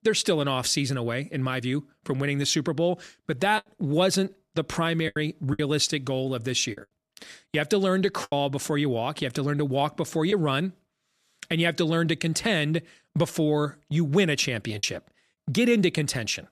there's still an off season away in my view from winning the Super Bowl, but that wasn't the primary realistic goal of this year. You have to learn to crawl before you walk, you have to learn to walk before you run, and you have to learn to contend before you win a championship. Get into contention.